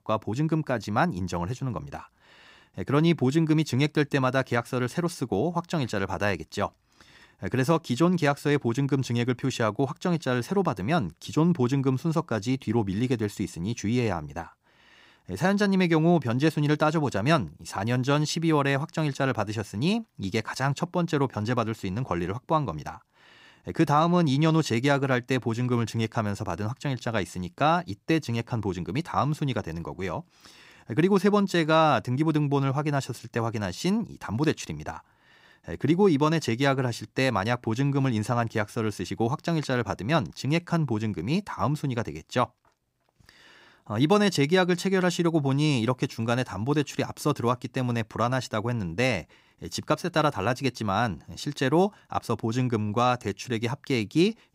보증금까지만 인정을 해주는 겁니다. 그러니 보증금이 증액될 때마다 계약서를 새로 쓰고 확정일자를 받아야겠죠. 그래서 기존 계약서에 보증금 증액을 표시하고 확정일자를 새로 받으면 기존 보증금 순서까지 뒤로 밀리게 될수 있으니 주의해야 합니다. 사연자님의 경우, 변제순위를 따져보자면, 4년 전 12월에 확정일자를 받으셨으니, 이게 가장 첫 번째로 변제받을 수 있는 권리를 확보한 겁니다. 그 다음은 2년 후 재계약을 할때 보증금을 증액하면서 받은 확정일자가 있으니까, 이때 증액한 보증금이 다음 순위가 되는 거고요. 그리고 세 번째가 등기부 등본을 확인하셨을 때 확인하신 이 담보대출입니다. 그리고 이번에 재계약을 하실 때, 만약 보증금을 인상한 계약서를 쓰시고 확정일자를 받으면, 증액한 보증금이 다음 순위가 되겠죠. 이번에 재계약을 체결하시려고 보니 이렇게 중간에 담보대출이 앞서 들어왔기 때문에 불안하시다고 했는데 집값에 따라 달라지겠지만 실제로 앞서 보증금과 대출액의 합계액이